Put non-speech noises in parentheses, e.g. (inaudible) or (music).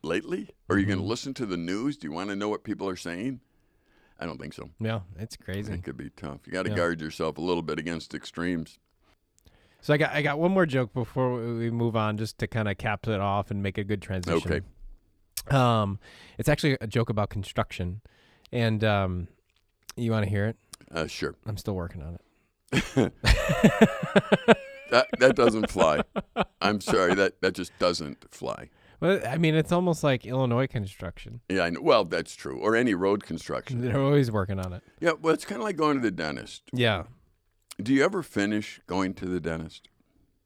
lately, are mm-hmm. you going to listen to the news? Do you want to know what people are saying? I don't think so. Yeah, it's crazy. It could be tough. You got to yeah. guard yourself a little bit against extremes. So I got, I got one more joke before we move on, just to kind of cap it off and make a good transition. Okay. Um, it's actually a joke about construction, and um, you want to hear it? Uh, sure. I'm still working on it. (laughs) (laughs) That, that doesn't fly. I'm sorry. That that just doesn't fly. Well, I mean, it's almost like Illinois construction. Yeah, I know. well, that's true. Or any road construction. They're always working on it. Yeah, well, it's kind of like going to the dentist. Yeah. Do you ever finish going to the dentist?